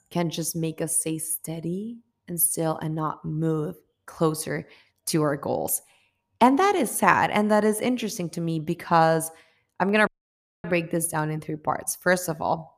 can just make us stay steady and still and not move closer to our goals. And that is sad. And that is interesting to me because I'm going to break this down in three parts. First of all,